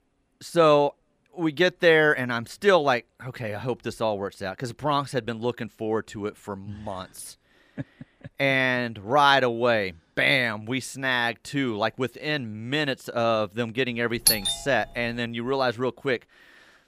so we get there and I'm still like okay I hope this all works out cuz Bronx had been looking forward to it for months and right away bam we snagged two like within minutes of them getting everything set and then you realize real quick